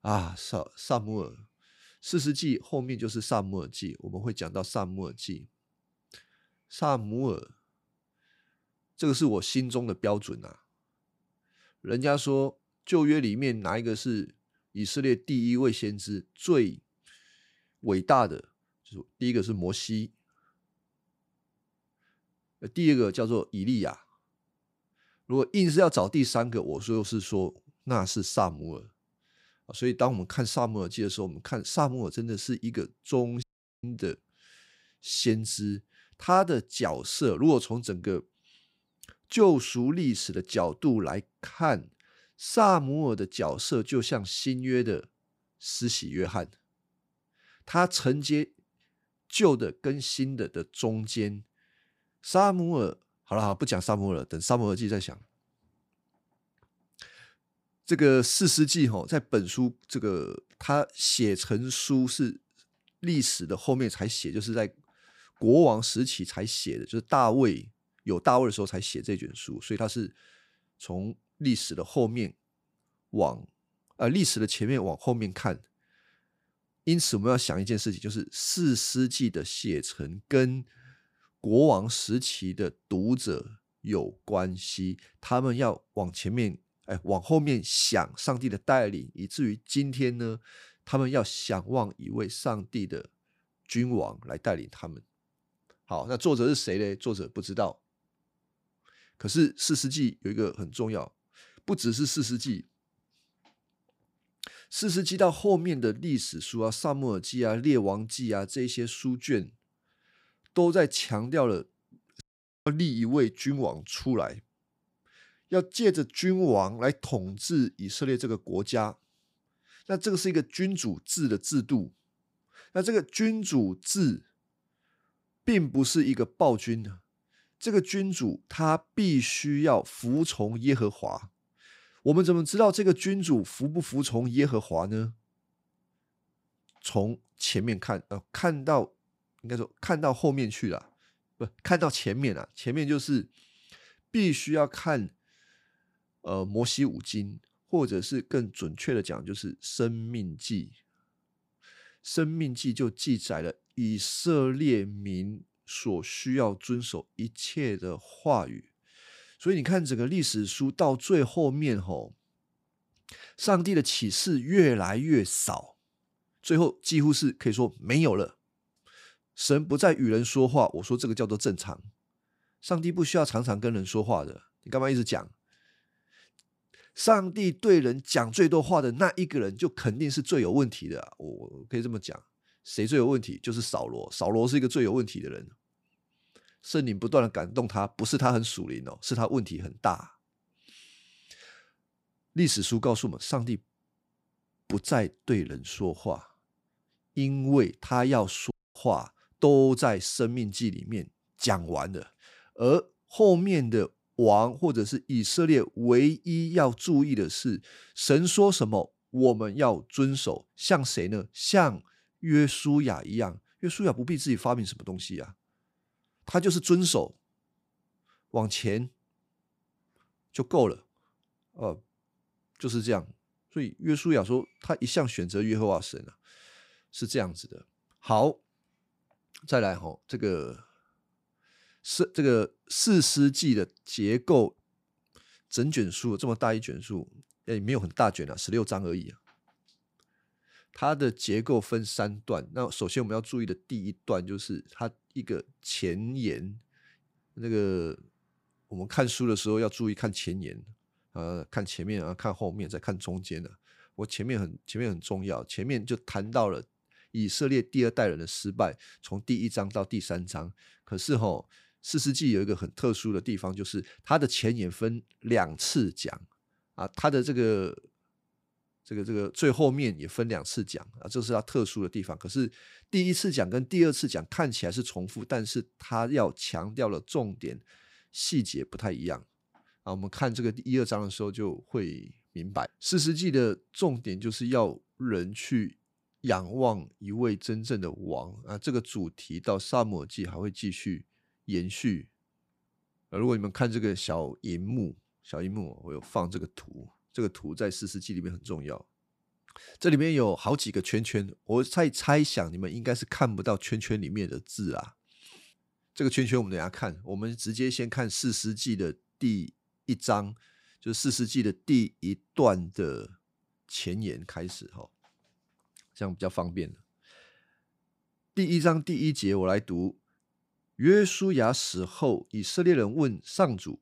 啊，撒萨母尔，四十记后面就是萨姆尔记，我们会讲到萨姆尔记，萨姆尔。这个是我心中的标准啊！人家说《旧约》里面哪一个是以色列第一位先知最伟大的？就是第一个是摩西，呃，第二个叫做以利亚。如果硬是要找第三个，我说就是说那是萨姆尔。所以，当我们看萨姆尔记的时候，我们看萨姆尔真的是一个中心的先知，他的角色如果从整个。就赎历史的角度来看，萨姆尔的角色就像新约的施洗约翰，他承接旧的跟新的的中间。萨姆尔，好了好，好不讲萨姆尔，等萨姆尔记再讲。这个四世纪哦，在本书这个他写成书是历史的后面才写，就是在国王时期才写的，就是大卫。有大位的时候才写这卷书，所以他是从历史的后面往呃历史的前面往后面看。因此，我们要想一件事情，就是《四世纪》的写成跟国王时期的读者有关系。他们要往前面，哎、呃，往后面想上帝的带领，以至于今天呢，他们要想望一位上帝的君王来带领他们。好，那作者是谁呢？作者不知道。可是《四世纪》有一个很重要，不只是世《四世纪》，《四世纪》到后面的历史书啊，《萨母尔记》啊，《列王记》啊，这些书卷都在强调了要立一位君王出来，要借着君王来统治以色列这个国家。那这个是一个君主制的制度。那这个君主制，并不是一个暴君的。这个君主他必须要服从耶和华。我们怎么知道这个君主服不服从耶和华呢？从前面看，呃，看到应该说看到后面去了，不，看到前面了。前面就是必须要看，呃，《摩西五经》或者是更准确的讲，就是生命记《生命记》。《生命记》就记载了以色列民。所需要遵守一切的话语，所以你看，整个历史书到最后面，吼，上帝的启示越来越少，最后几乎是可以说没有了。神不再与人说话，我说这个叫做正常。上帝不需要常常跟人说话的，你干嘛一直讲？上帝对人讲最多话的那一个人，就肯定是最有问题的、啊。我我可以这么讲。谁最有问题？就是扫罗。扫罗是一个最有问题的人。圣灵不断的感动他，不是他很属灵哦，是他问题很大。历史书告诉我们，上帝不再对人说话，因为他要说话都在《生命记》里面讲完了。而后面的王或者是以色列，唯一要注意的是，神说什么，我们要遵守。像谁呢？像。约书亚一样，约书亚不必自己发明什么东西啊，他就是遵守，往前就够了，呃，就是这样。所以约书亚说，他一向选择约和瓦神啊，是这样子的。好，再来吼、哦，这个是这个四世纪的结构整卷书这么大一卷书，也没有很大卷啊，十六章而已啊。它的结构分三段，那首先我们要注意的第一段就是它一个前言，那个我们看书的时候要注意看前言，呃，看前面啊，看后面再看中间的。我前面很前面很重要，前面就谈到了以色列第二代人的失败，从第一章到第三章。可是哈，《四世纪》有一个很特殊的地方，就是它的前言分两次讲啊，它的这个。这个这个最后面也分两次讲啊，这是它特殊的地方。可是第一次讲跟第二次讲看起来是重复，但是他要强调的重点细节不太一样啊。我们看这个第一二章的时候就会明白，四十记的重点就是要人去仰望一位真正的王啊。这个主题到萨漠记还会继续延续。啊，如果你们看这个小银幕，小银幕我有放这个图。这个图在四十纪里面很重要，这里面有好几个圈圈，我猜猜想你们应该是看不到圈圈里面的字啊。这个圈圈我们等下看，我们直接先看四十纪的第一章，就是四十纪的第一段的前言开始哈，这样比较方便。第一章第一节我来读：约书亚死后，以色列人问上主